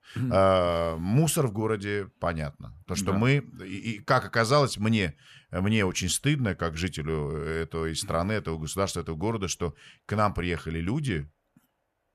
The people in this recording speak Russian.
Mm-hmm. Мусор в городе, понятно. То, что да. мы, И, как оказалось, мне мне очень стыдно, как жителю этой страны, mm-hmm. этого государства, этого города, что к нам приехали люди.